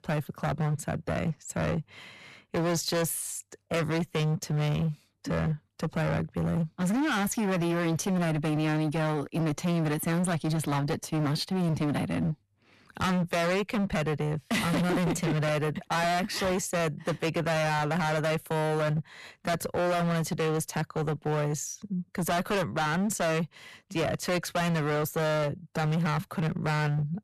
play for club on Saturday. So it was just everything to me to, to play rugby league. I was going to ask you whether you were intimidated being the only girl in the team, but it sounds like you just loved it too much to be intimidated. I'm very competitive. I'm not intimidated. I actually said the bigger they are, the harder they fall, And that's all I wanted to do was tackle the boys because I couldn't run. So, yeah, to explain the rules, the dummy half couldn't run